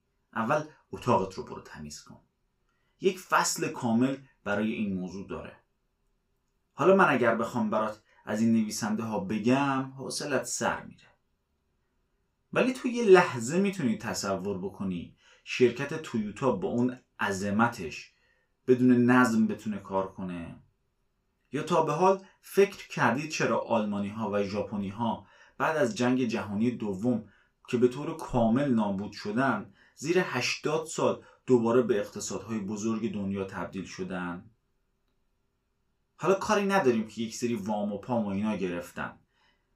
اول اتاقت رو برو تمیز کن یک فصل کامل برای این موضوع داره حالا من اگر بخوام برات از این نویسنده ها بگم حوصلت سر میره ولی تو یه لحظه میتونی تصور بکنی شرکت تویوتا با اون عظمتش بدون نظم بتونه کار کنه یا تا به حال فکر کردید چرا آلمانی ها و ژاپنی ها بعد از جنگ جهانی دوم که به طور کامل نابود شدن زیر 80 سال دوباره به اقتصادهای بزرگ دنیا تبدیل شدن؟ حالا کاری نداریم که یک سری وام و پام و اینا گرفتن